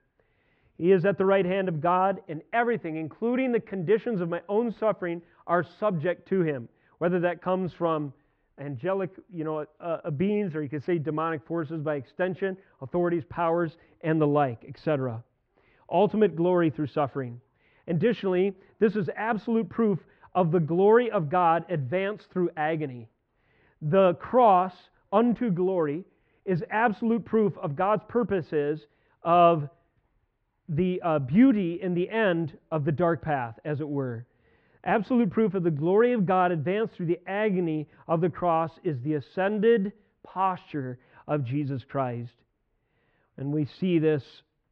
he is at the right hand of god and everything including the conditions of my own suffering are subject to him whether that comes from angelic you know uh, uh, beings or you could say demonic forces by extension authorities powers and the like etc ultimate glory through suffering Additionally, this is absolute proof of the glory of God advanced through agony. The cross unto glory is absolute proof of God's purposes of the uh, beauty in the end of the dark path, as it were. Absolute proof of the glory of God advanced through the agony of the cross is the ascended posture of Jesus Christ. And we see this